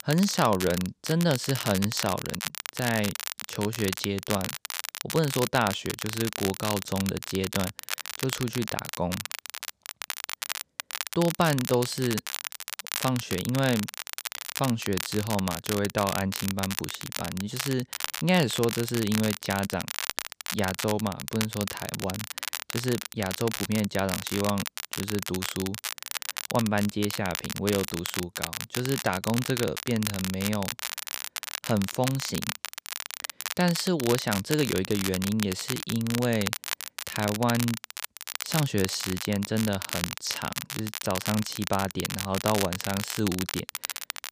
很少人真的是很少人在求学阶段，我不能说大学，就是国高中的阶段。就出去打工，多半都是放学，因为放学之后嘛，就会到安心班、补习班。就是应该说，这是因为家长亚洲嘛，不能说台湾，就是亚洲普遍的家长希望就是读书万般皆下品，唯有读书高。就是打工这个变得没有很风行，但是我想这个有一个原因，也是因为台湾。上学时间真的很长，就是早上七八点，然后到晚上四五点